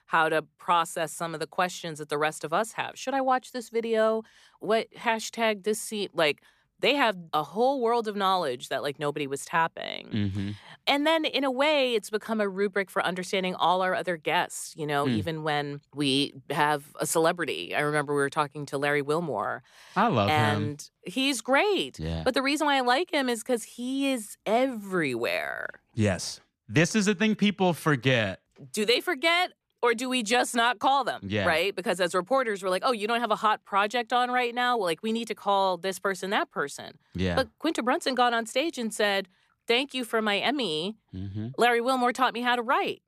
how to process some of the questions that the rest of us have should i watch this video what hashtag this seat like they have a whole world of knowledge that, like, nobody was tapping. Mm-hmm. And then, in a way, it's become a rubric for understanding all our other guests, you know, mm. even when we have a celebrity. I remember we were talking to Larry Wilmore. I love and him. And he's great. Yeah. But the reason why I like him is because he is everywhere. Yes. This is a thing people forget. Do they forget? Or do we just not call them, Yeah. right? Because as reporters, we're like, "Oh, you don't have a hot project on right now." Well, like, we need to call this person, that person. Yeah. But Quinta Brunson got on stage and said, "Thank you for my Emmy." Mm-hmm. Larry Wilmore taught me how to write.